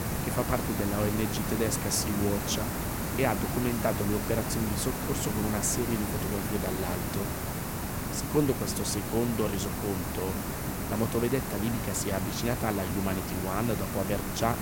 che fa parte della ONG tedesca Sea Watch e ha documentato le operazioni di soccorso con una serie di fotografie dall'alto. Secondo questo secondo resoconto, la motovedetta libica si è avvicinata alla Humanity One dopo aver già